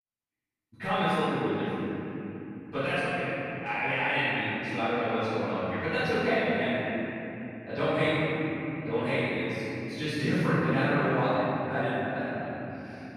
comments look a little different but that's okay I, I mean i didn't do this so i don't know what's going on here but that's okay i mean i, I don't hate it i don't hate it it's it's just different and i don't know why I did. I don't know,